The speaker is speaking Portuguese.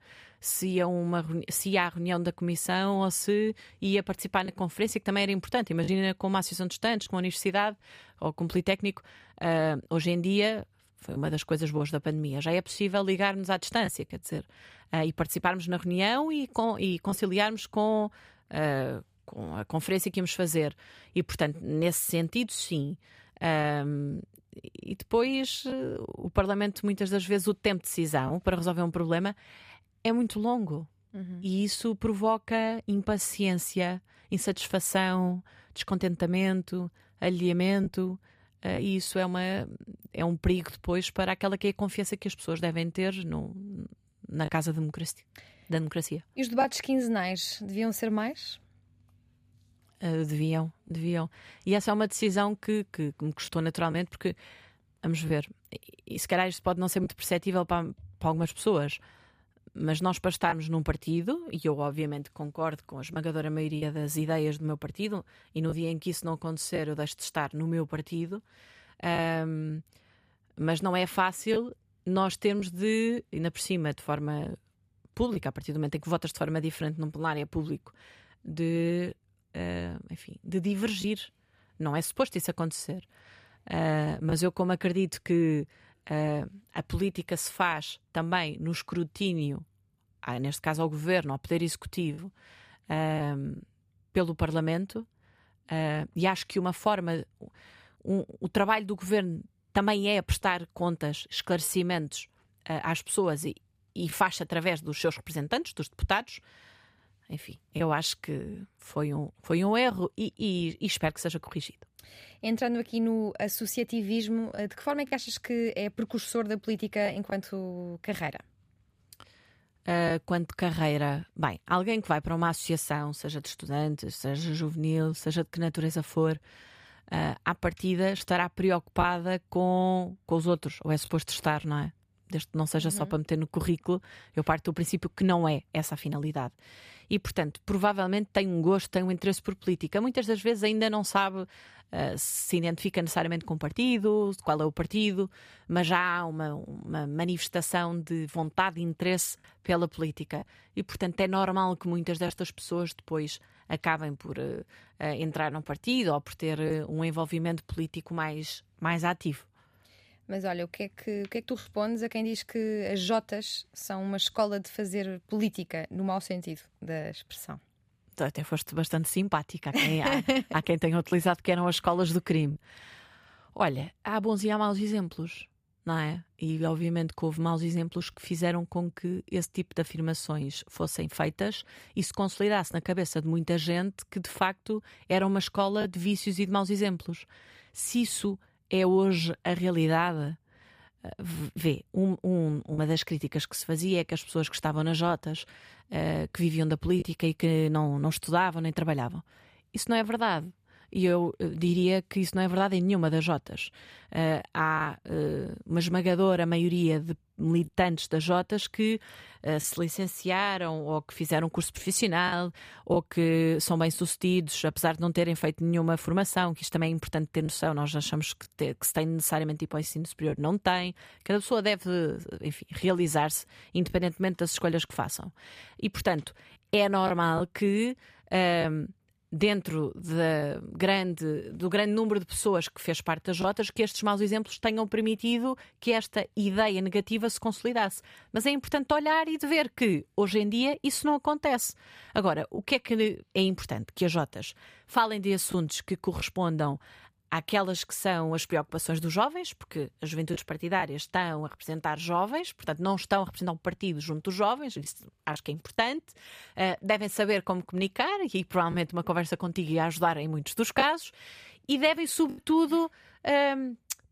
se há é é reunião da comissão ou se ia participar na conferência, que também era importante. Imagina com o Márcio Santos com a universidade ou com o um Politécnico, uh, hoje em dia. Foi uma das coisas boas da pandemia. Já é possível ligarmos à distância, quer dizer, e participarmos na reunião e e conciliarmos com a, com a conferência que íamos fazer. E, portanto, nesse sentido, sim. E depois, o Parlamento, muitas das vezes, o tempo de decisão para resolver um problema é muito longo. Uhum. E isso provoca impaciência, insatisfação, descontentamento, alheamento. Uh, isso é uma é um perigo depois para aquela que é a confiança que as pessoas devem ter no, na casa de democracia, da democracia. E os debates quinzenais deviam ser mais? Uh, deviam, deviam. E essa é uma decisão que, que, que me custou naturalmente porque vamos ver, e, e se calhar isto pode não ser muito perceptível para, para algumas pessoas. Mas nós, para estarmos num partido, e eu obviamente concordo com a esmagadora maioria das ideias do meu partido, e no dia em que isso não acontecer, eu deixo de estar no meu partido. Um, mas não é fácil, nós temos de, e na por cima, de forma pública, a partir do momento em que votas de forma diferente num plenário, é público, de, uh, enfim, de divergir. Não é suposto isso acontecer. Uh, mas eu, como acredito que uh, a política se faz também no escrutínio. Ah, neste caso, ao governo, ao Poder Executivo, ah, pelo Parlamento, ah, e acho que uma forma. Um, o trabalho do governo também é prestar contas, esclarecimentos ah, às pessoas, e, e faz-se através dos seus representantes, dos deputados. Enfim, eu acho que foi um, foi um erro e, e, e espero que seja corrigido. Entrando aqui no associativismo, de que forma é que achas que é precursor da política enquanto carreira? Uh, quanto de carreira bem alguém que vai para uma associação seja de estudantes seja juvenil seja de que natureza for a uh, partida estará preocupada com com os outros ou é suposto estar não é Desde que não seja uhum. só para meter no currículo, eu parto do princípio que não é essa a finalidade. E, portanto, provavelmente tem um gosto, tem um interesse por política. Muitas das vezes ainda não sabe uh, se identifica necessariamente com o partido, qual é o partido, mas já há uma, uma manifestação de vontade e interesse pela política. E, portanto, é normal que muitas destas pessoas depois acabem por uh, uh, entrar num partido ou por ter uh, um envolvimento político mais, mais ativo. Mas olha, o que, é que, o que é que tu respondes a quem diz que as Jotas são uma escola de fazer política, no mau sentido da expressão? Então, até foste bastante simpática a quem, quem tenha utilizado que eram as escolas do crime. Olha, há bons e há maus exemplos, não é? E obviamente que houve maus exemplos que fizeram com que esse tipo de afirmações fossem feitas e se consolidasse na cabeça de muita gente que de facto era uma escola de vícios e de maus exemplos. Se isso. É hoje a realidade. V- vê, um, um, uma das críticas que se fazia é que as pessoas que estavam nas Jotas, uh, que viviam da política e que não, não estudavam nem trabalhavam. Isso não é verdade eu diria que isso não é verdade em nenhuma das Jotas. Uh, há uh, uma esmagadora maioria de militantes das Jotas que uh, se licenciaram ou que fizeram um curso profissional ou que são bem-sucedidos, apesar de não terem feito nenhuma formação, que isto também é importante ter noção. Nós achamos que, ter, que se tem necessariamente tipo ensino superior. Não tem. Cada pessoa deve enfim, realizar-se, independentemente das escolhas que façam. E, portanto, é normal que... Uh, Dentro do grande número de pessoas que fez parte das JOTAS, que estes maus exemplos tenham permitido que esta ideia negativa se consolidasse. Mas é importante olhar e ver que, hoje em dia, isso não acontece. Agora, o que é que é importante? Que as JOTAS falem de assuntos que correspondam aquelas que são as preocupações dos jovens, porque as juventudes partidárias estão a representar jovens, portanto, não estão a representar o um partido junto dos jovens, isso acho que é importante. Uh, devem saber como comunicar, e, e provavelmente uma conversa contigo ia ajudar em muitos dos casos. E devem, sobretudo, uh,